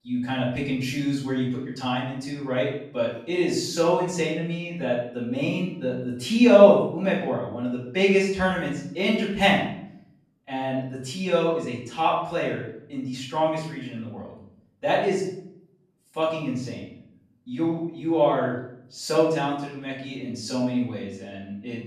you kind of pick and choose where you put your time into right but it is so insane to me that the main the the to of umeboro one of the biggest tournaments in japan and the to is a top player in the strongest region in the world that is fucking insane you you are so talented umeki in so many ways and it